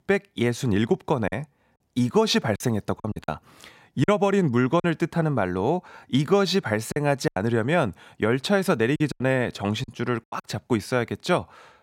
667건에 이것이 발생했다고 합니다. 잃어버린 물건을 뜻하는 말로 이것이 발생하지 않으려면 열차에서 내리기 전에 정신줄을 꽉 잡고 있어야겠죠?